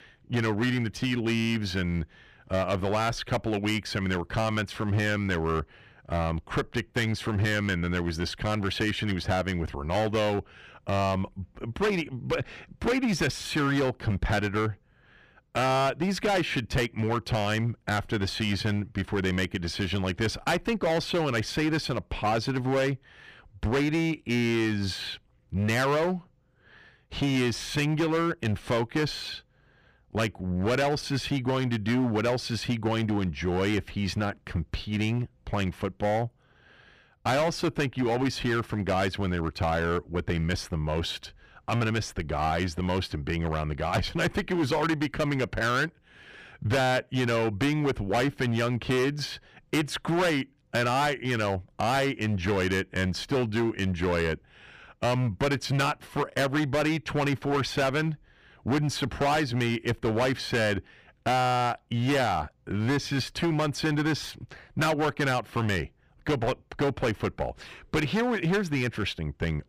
you know reading the tea leaves and uh, of the last couple of weeks i mean there were comments from him there were um, cryptic things from him and then there was this conversation he was having with ronaldo um, Brady, but Brady's a serial competitor. Uh, these guys should take more time after the season before they make a decision like this. I think also, and I say this in a positive way, Brady is narrow. He is singular in focus. Like, what else is he going to do? What else is he going to enjoy if he's not competing, playing football? I also think you always hear from guys when they retire what they miss the most. I'm going to miss the guys the most and being around the guys. And I think it was already becoming apparent that, you know, being with wife and young kids, it's great. And I, you know, I enjoyed it and still do enjoy it. Um, but it's not for everybody 24 7. Wouldn't surprise me if the wife said, uh, yeah, this is two months into this, not working out for me. Go, go play football. But here, here's the interesting thing